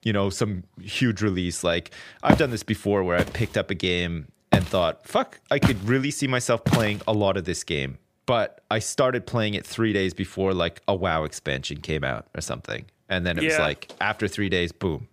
you know some huge release like i've done this before where i've picked up a game and thought fuck i could really see myself playing a lot of this game but i started playing it 3 days before like a wow expansion came out or something and then it yeah. was like after 3 days boom